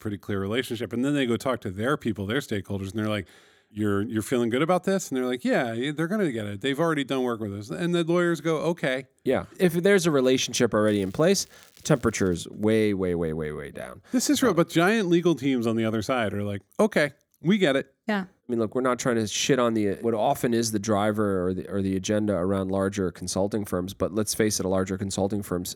pretty clear relationship. And then they go talk to their people, their stakeholders, and they're like, you're you're feeling good about this and they're like yeah they're going to get it they've already done work with us and the lawyers go okay yeah if there's a relationship already in place the temperature is way way way way way down this is real but giant legal teams on the other side are like okay we get it. Yeah. I mean, look, we're not trying to shit on the uh, what often is the driver or the, or the agenda around larger consulting firms. But let's face it, a larger consulting firms